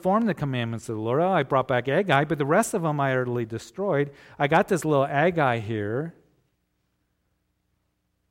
the commandments of the lord. i brought back agai, but the rest of them i utterly destroyed. i got this little agai here.